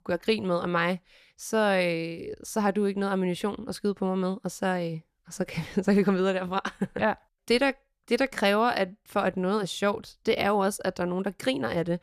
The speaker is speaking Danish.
gøre grin med af mig, så øh, så har du ikke noget ammunition at skyde på mig med, og så, øh, og så, kan, så kan vi komme videre derfra. Ja. Det der det, der kræver at for, at noget er sjovt, det er jo også, at der er nogen, der griner af det.